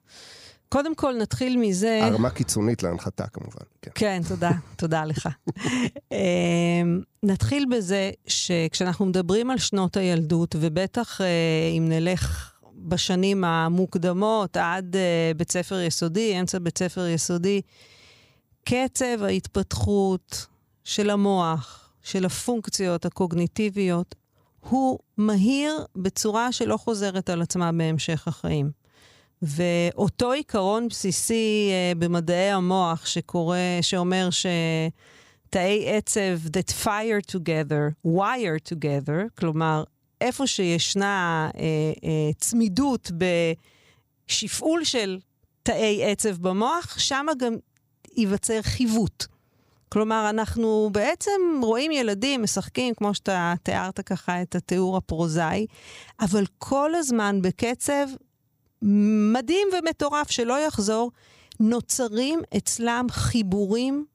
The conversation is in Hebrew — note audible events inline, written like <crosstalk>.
קודם כל נתחיל מזה... ערמה קיצונית להנחתה, כמובן. כן, כן תודה, <laughs> תודה לך. <laughs> <laughs> <אם>, נתחיל בזה שכשאנחנו מדברים על שנות הילדות, ובטח uh, אם נלך... בשנים המוקדמות עד uh, בית ספר יסודי, אמצע בית ספר יסודי, קצב ההתפתחות של המוח, של הפונקציות הקוגניטיביות, הוא מהיר בצורה שלא חוזרת על עצמה בהמשך החיים. ואותו עיקרון בסיסי uh, במדעי המוח שקורא, שאומר תאי עצב that fire together, wire together, כלומר, איפה שישנה אה, אה, צמידות בשפעול של תאי עצב במוח, שמה גם ייווצר חיווט. כלומר, אנחנו בעצם רואים ילדים משחקים, כמו שאתה תיארת ככה את התיאור הפרוזאי, אבל כל הזמן בקצב מדהים ומטורף, שלא יחזור, נוצרים אצלם חיבורים